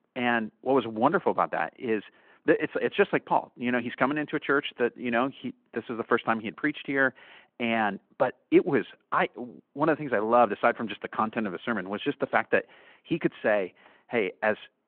and what was wonderful about that is it's it's just like Paul, you know. He's coming into a church that you know he this is the first time he had preached here, and but it was I one of the things I loved aside from just the content of a sermon was just the fact that he could say, "Hey, as